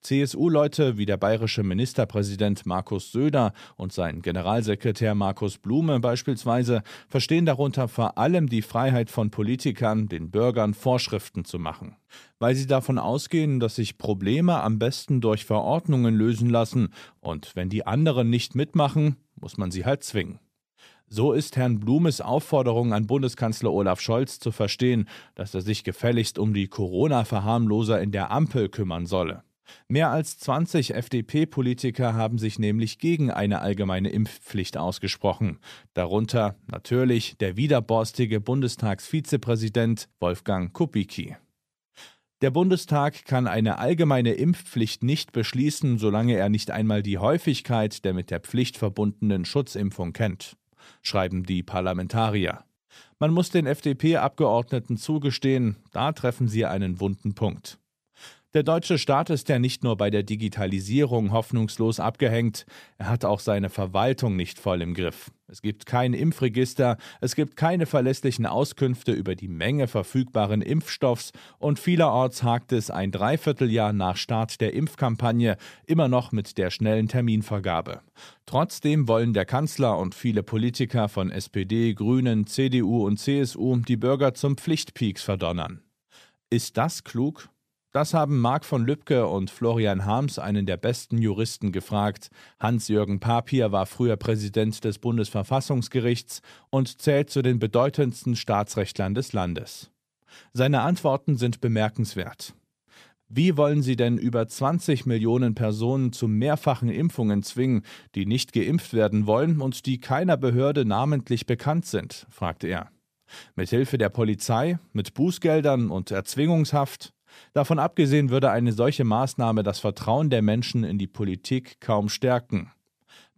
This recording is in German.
CSU-Leute wie der bayerische Ministerpräsident Markus Söder und sein Generalsekretär Markus Blume beispielsweise verstehen darunter vor allem die Freiheit von Politikern, den Bürgern Vorschriften zu machen. Weil sie davon ausgehen, dass sich Probleme am besten durch Verordnungen lösen lassen, und wenn die anderen nicht mitmachen, muss man sie halt zwingen. So ist Herrn Blumes Aufforderung an Bundeskanzler Olaf Scholz zu verstehen, dass er sich gefälligst um die Corona-Verharmloser in der Ampel kümmern solle. Mehr als 20 FDP-Politiker haben sich nämlich gegen eine allgemeine Impfpflicht ausgesprochen, darunter natürlich der wiederborstige Bundestagsvizepräsident Wolfgang Kubicki. Der Bundestag kann eine allgemeine Impfpflicht nicht beschließen, solange er nicht einmal die Häufigkeit der mit der Pflicht verbundenen Schutzimpfung kennt schreiben die Parlamentarier. Man muss den FDP Abgeordneten zugestehen, da treffen sie einen wunden Punkt. Der deutsche Staat ist ja nicht nur bei der Digitalisierung hoffnungslos abgehängt, er hat auch seine Verwaltung nicht voll im Griff. Es gibt kein Impfregister, es gibt keine verlässlichen Auskünfte über die Menge verfügbaren Impfstoffs, und vielerorts hakt es ein Dreivierteljahr nach Start der Impfkampagne immer noch mit der schnellen Terminvergabe. Trotzdem wollen der Kanzler und viele Politiker von SPD, Grünen, CDU und CSU die Bürger zum Pflichtpeaks verdonnern. Ist das klug? Das haben Mark von Lübcke und Florian Harms einen der besten Juristen gefragt. Hans Jürgen Papier war früher Präsident des Bundesverfassungsgerichts und zählt zu den bedeutendsten Staatsrechtlern des Landes. Seine Antworten sind bemerkenswert. Wie wollen Sie denn über 20 Millionen Personen zu mehrfachen Impfungen zwingen, die nicht geimpft werden wollen und die keiner Behörde namentlich bekannt sind? fragte er. Mit Hilfe der Polizei, mit Bußgeldern und Erzwingungshaft, Davon abgesehen würde eine solche Maßnahme das Vertrauen der Menschen in die Politik kaum stärken.